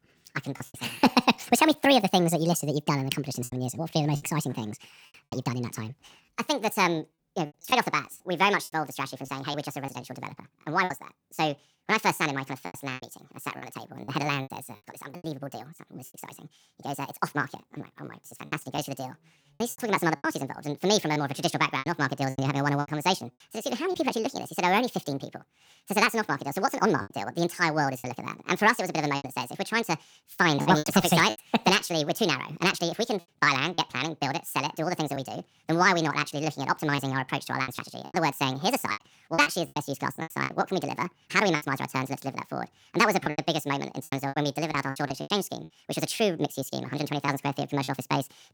I couldn't possibly say. That. well, tell me three of the things that you listed that you've done and accomplished in seven years. What are three of the most exciting things that you've done in that time? I think that um, you know, straight off the bat, we very much evolved the strategy from saying, "Hey, we're just a residential developer," and why was that? So. When I first sat in my kind of first land meeting, I sat around the table, and the head of land says, uh, "I've got this unbelievable deal." It's like well, this is exciting. He goes, uh, "It's off market." I'm like, "Oh my, this is fantastic." He goes through the deal, and then he starts talking about some other parties involved. And for me, from a more of a traditional background, an off market deal means you're having a one-on-one conversation. I said, "Excuse me, how many people are actually looking at this?" He said, "There were only 15 people." So, so, that's an off market deal. So, what's an on market deal? Well, the entire world is going to look at that. And for us, it was a bit of a moment that says if we're trying to find Welcome only specific sites, then actually we're too narrow. And actually, if we can buy land, get planning, build it, sell it, do all the things that we do, then why are we not actually looking at optimizing our approach to our land strategy? In other words, saying, here's a site. What actually is the best use class on that site? What can we deliver? How do we maximize our returns and let's deliver that forward? And that was a, probably the biggest moment in terms of when we delivered out our Shoreditch Exchange Scheme, which was a true mixed use scheme 120,000 square feet of commercial office space,